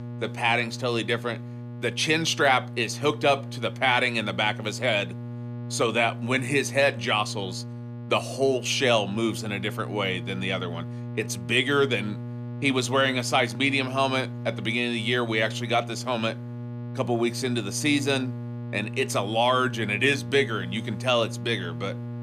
The padding's totally different. The chin strap is hooked up to the padding in the back of his head so that when his head jostles, the whole shell moves in a different way than the other one. It's bigger than he was wearing a size medium helmet at the beginning of the year. We actually got this helmet a couple weeks into the season. And it's a large, and it is bigger, and you can tell it's bigger. But